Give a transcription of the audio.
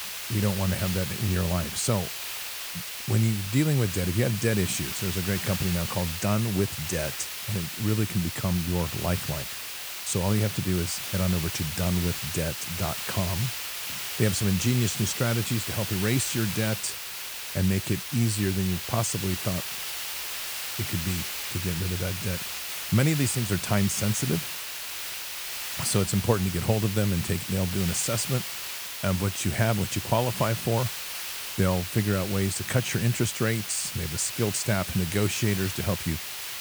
we don't want to have that in your life. So, when you're dealing with debt, if you have debt issues, there's a great company now called Done with Debt, and it really can become your lifeline. So, all you have to do is head on over to donewithdebt.com. They have some ingenious new strategies to help erase your debt and make it easier than you possibly thought it could be to get rid of that debt. Many of these things are time sensitive. So, it's important to get hold of them and take, they'll do an assessment. Of what you have, what you qualify for. They'll figure out ways to cut your interest rates. They have a skilled staff and negotiators to help you